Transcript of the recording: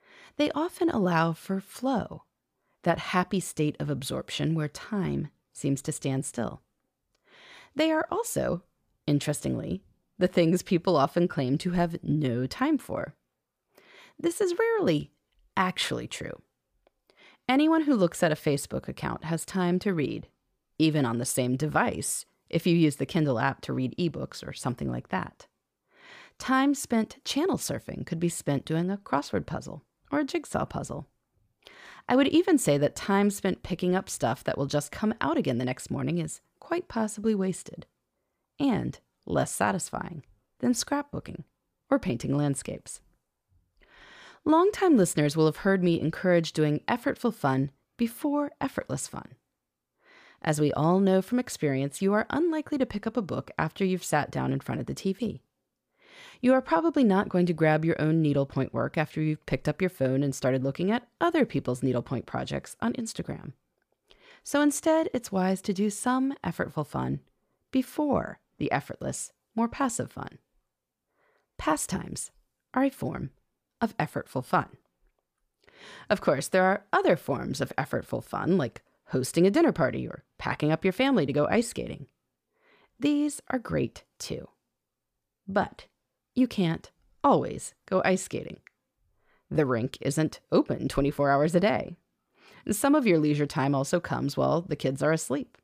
They often allow for flow, that happy state of absorption where time seems to stand still. They are also, interestingly, the things people often claim to have no time for. This is rarely actually true. Anyone who looks at a Facebook account has time to read, even on the same device if you use the Kindle app to read ebooks or something like that. Time spent channel surfing could be spent doing a crossword puzzle or a jigsaw puzzle. I would even say that time spent picking up stuff that will just come out again the next morning is quite possibly wasted and less satisfying than scrapbooking or painting landscapes. Longtime listeners will have heard me encourage doing effortful fun before effortless fun. As we all know from experience, you are unlikely to pick up a book after you've sat down in front of the TV. You are probably not going to grab your own needlepoint work after you've picked up your phone and started looking at other people's needlepoint projects on Instagram. So instead, it's wise to do some effortful fun before the effortless, more passive fun. Pastimes are a form. Of effortful fun. Of course, there are other forms of effortful fun, like hosting a dinner party or packing up your family to go ice skating. These are great too. But you can't always go ice skating. The rink isn't open 24 hours a day. Some of your leisure time also comes while the kids are asleep.